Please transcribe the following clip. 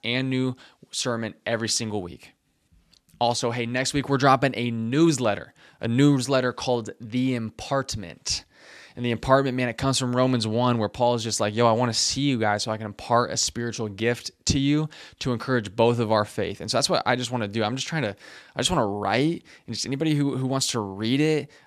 and New sermon every single week. Also, hey, next week we're dropping a newsletter, a newsletter called The Impartment. And The Impartment, man, it comes from Romans 1, where Paul is just like, yo, I want to see you guys so I can impart a spiritual gift to you to encourage both of our faith. And so that's what I just want to do. I'm just trying to, I just want to write. And just anybody who, who wants to read it,